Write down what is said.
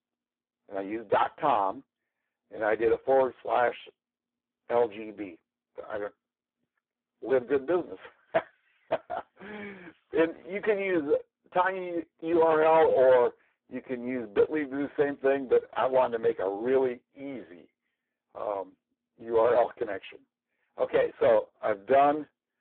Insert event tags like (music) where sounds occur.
and I used .com, and I did a forward slash LGB. But I don't live good business. (laughs) (laughs) and you can use a tiny URL or you can use Bitly to do the same thing. But I wanted to make a really easy um, URL connection. Okay, so I've done